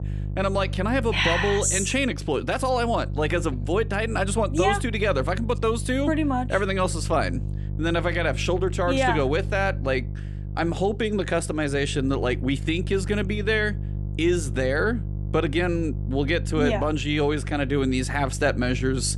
and I'm like, can I have a yes. bubble and chain explode? That's all I want. Like as a void titan, I just want yeah. those two together. If I can put those two, pretty much, everything else is fine. And then if I gotta have shoulder charge yeah. to go with that, like I'm hoping the customization that like we think is gonna be there is there. But again, we'll get to it. Yeah. Bungie always kind of doing these half step measures.